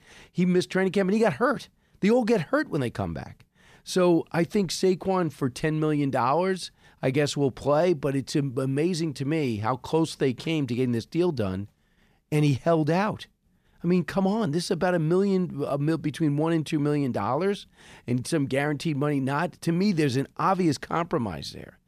he missed training camp, and he got hurt. They all get hurt when they come back. So I think Saquon for ten million dollars, I guess, will play. But it's amazing to me how close they came to getting this deal done, and he held out. I mean, come on, this is about a million a mil, between one and two million dollars, and some guaranteed money. Not to me, there's an obvious compromise there.